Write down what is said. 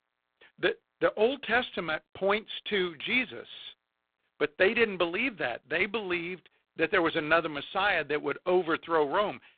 that the old testament points to jesus but they didn't believe that they believed that there was another Messiah that would overthrow Rome.